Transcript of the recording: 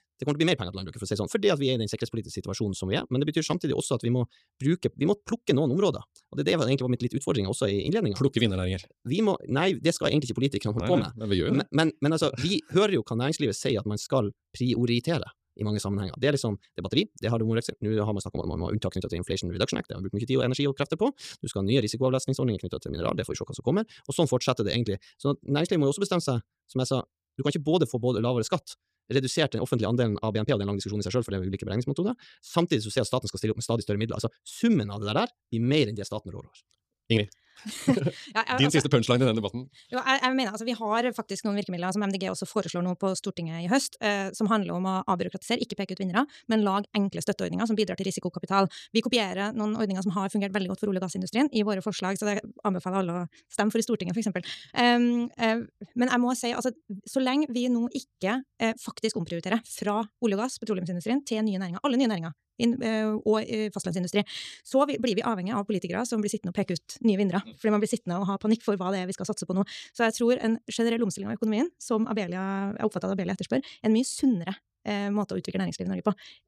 det kommer til å bli mer penger til landbruket, for å si det sånn. Fordi vi er i den sikkerhetspolitiske situasjonen som vi er. Men det betyr samtidig også at vi må bruke, vi må plukke noen områder. Og det er det som egentlig var mitt litt utfordringer også i innledninga. Plukke vinnernæringer? Vi nei, det skal egentlig ikke politikerne holde nei, nei, på med. Vi men men, men altså, vi hører jo hva næringslivet sier at man skal prioritere i mange sammenhenger. Det er liksom det er batteri, det har Morex sagt, nå har man snakket om at man må ha unntak knyttet til Inflation Reduction Act, det har vi brukt mye tid, og energi og krefter på, du skal ha nye risikoavlastningsordninger knyttet til mineral, det får vi se hva som kommer, og sånn fortsetter det egentlig. Så næringslivet må jo også bestemme seg. Som jeg sa, du kan ikke både få både lavere skatt, redusert den offentlige andelen av BNP og det er en lang diskusjon i seg selv, for det er ulike beregningsmotoder, samtidig som du ser at staten skal stille opp med stadig større midler, altså summen av det der der, blir mer enn de staten over. Ingrid? ja, jeg også, Din siste punchline i den debatten? Jo, jeg, jeg mene, altså, vi har faktisk noen virkemidler som MDG også foreslår nå på Stortinget i høst, eh, som handler om å avbyråkratisere, ikke peke ut vinnere, men lage enkle støtteordninger som bidrar til risikokapital. Vi kopierer noen ordninger som har fungert veldig godt for olje- og gassindustrien, i våre forslag. så Det anbefaler jeg alle å stemme for i Stortinget, f.eks. Men jeg må si altså, så lenge vi nå ikke eh, faktisk omprioriterer fra olje og gass, petroleumsindustrien, til nye næringer, alle nye næringer, in, uh, og uh, fastlandsindustri, så vi, blir vi avhengig av politikere som blir sittende og peke ut nye vinnere. Fordi man blir sittende og ha panikk for hva det er vi skal satse på nå. Så jeg tror en generell omstilling av økonomien, som Abelia, jeg oppfatter at Abelia etterspør, er en mye sunnere Måte å utvikle næringslivet i Norge på.